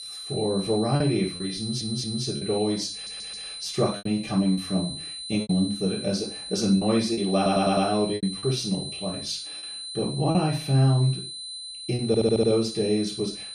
for a variety of reasons. It had always struck me, coming from England, that as a, as a noisy, loud, impersonal place. But what I found. In those days, was